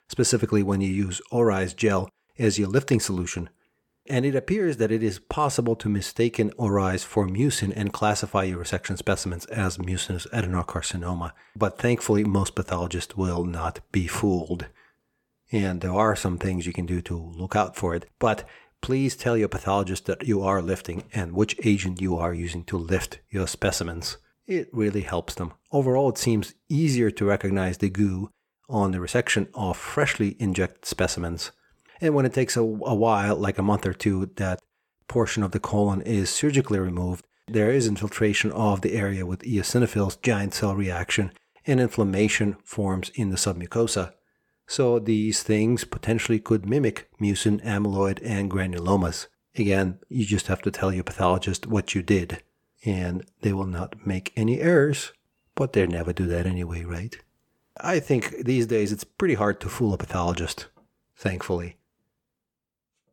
specifically when you use ORISE gel as your lifting solution. And it appears that it is possible to mistake ORISE for mucin and classify your resection specimens as mucinous adenocarcinoma. But thankfully, most pathologists will not be fooled. And there are some things you can do to look out for it. But please tell your pathologist that you are lifting and which agent you are using to lift your specimens. It really helps them. Overall, it seems easier to recognize the goo on the resection of freshly injected specimens. And when it takes a while, like a month or two, that portion of the colon is surgically removed, there is infiltration of the area with eosinophils, giant cell reaction, and inflammation forms in the submucosa. So, these things potentially could mimic mucin, amyloid, and granulomas. Again, you just have to tell your pathologist what you did, and they will not make any errors. But they never do that anyway, right? I think these days it's pretty hard to fool a pathologist, thankfully.